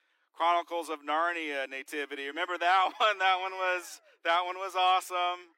chronicles of narnia nativity remember that one that one was that one was awesome